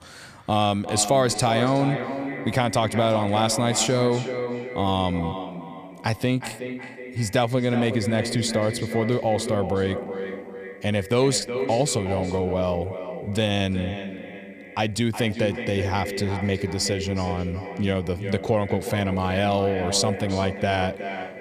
Um, as far as Tyone, we kind of talked about it on last night's show. Um, I think he's definitely going to make his next two starts before the All Star break. And if those also don't go well, then I do think that they have to make a decision on you know the the quote unquote phantom IL or something like that,